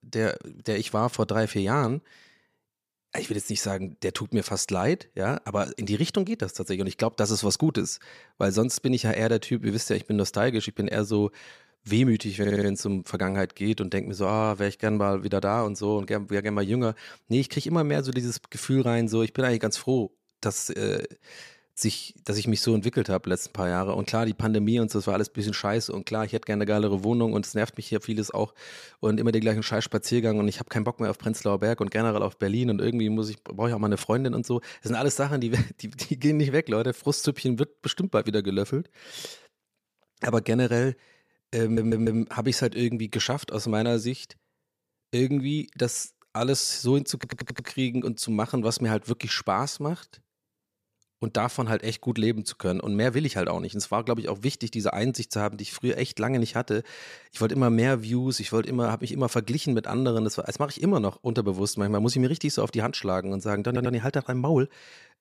der der ich war vor drei vier Jahren ich will jetzt nicht sagen der tut mir fast leid ja aber in die Richtung geht das tatsächlich und ich glaube das ist was Gutes weil sonst bin ich ja eher der Typ ihr wisst ja ich bin nostalgisch ich bin eher so Wehmütig, wenn es um Vergangenheit geht und denke mir so, ah, wäre ich gerne mal wieder da und so und wäre wär gerne mal jünger. Nee, ich kriege immer mehr so dieses Gefühl rein, so ich bin eigentlich ganz froh, dass äh, sich, dass ich mich so entwickelt habe letzten paar Jahre. Und klar, die Pandemie und so, das war alles ein bisschen scheiße und klar, ich hätte gerne eine geilere Wohnung und es nervt mich hier vieles auch. Und immer den gleichen scheiß Spaziergang und ich habe keinen Bock mehr auf Prenzlauer Berg und generell auf Berlin und irgendwie ich, brauche ich auch meine Freundin und so. Das sind alles Sachen, die, die, die gehen nicht weg, Leute. Frustzüppchen wird bestimmt bald wieder gelöffelt. Aber generell, ähm, habe ich es halt irgendwie geschafft, aus meiner Sicht, irgendwie das alles so hinzukriegen und zu machen, was mir halt wirklich Spaß macht und davon halt echt gut leben zu können. Und mehr will ich halt auch nicht. Und es war, glaube ich, auch wichtig, diese Einsicht zu haben, die ich früher echt lange nicht hatte. Ich wollte immer mehr Views, ich wollte immer, habe mich immer verglichen mit anderen. Das, das mache ich immer noch unterbewusst. Manchmal muss ich mir richtig so auf die Hand schlagen und sagen, Donny, halt halt dein Maul.